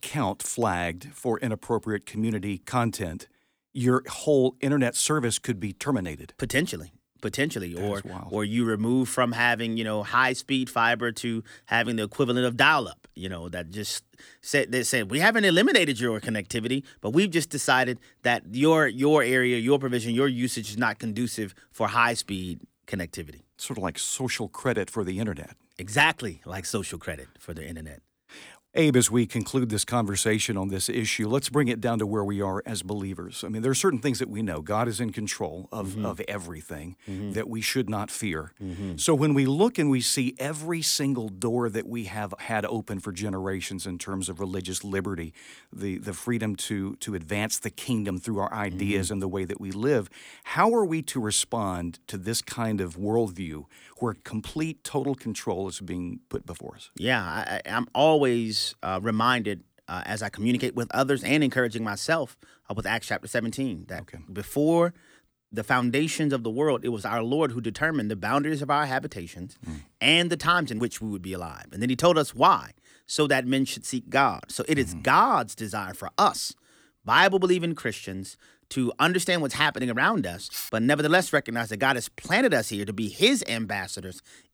flagged for inappropriate community content, your whole internet service could be terminated. Potentially, potentially, that or or you remove from having you know high speed fiber to having the equivalent of dial up. You know that just said they said we haven't eliminated your connectivity, but we've just decided that your your area, your provision, your usage is not conducive for high speed connectivity. Sort of like social credit for the internet. Exactly like social credit for the internet. Abe, as we conclude this conversation on this issue, let's bring it down to where we are as believers. I mean, there are certain things that we know God is in control of, mm-hmm. of everything mm-hmm. that we should not fear. Mm-hmm. So, when we look and we see every single door that we have had open for generations in terms of religious liberty, the the freedom to, to advance the kingdom through our ideas mm-hmm. and the way that we live, how are we to respond to this kind of worldview where complete, total control is being put before us? Yeah, I, I'm always. Uh, reminded uh, as I communicate with others and encouraging myself uh, with Acts chapter 17 that okay. before the foundations of the world, it was our Lord who determined the boundaries of our habitations mm. and the times in which we would be alive. And then He told us why, so that men should seek God. So it mm-hmm. is God's desire for us, Bible believing Christians, to understand what's happening around us, but nevertheless recognize that God has planted us here to be His ambassadors